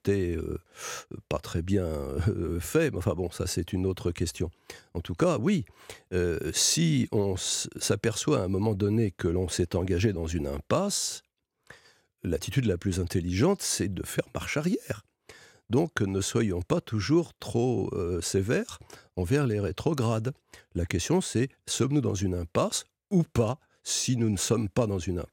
pas très bien fait, mais enfin bon, ça c'est une autre question. En tout cas, oui, si on s'aperçoit à un moment donné que l'on s'est engagé dans une impasse, l'attitude la plus intelligente c'est de faire marche arrière. Donc ne soyons pas toujours trop euh, sévères envers les rétrogrades. La question c'est sommes-nous dans une impasse ou pas Si nous ne sommes pas dans une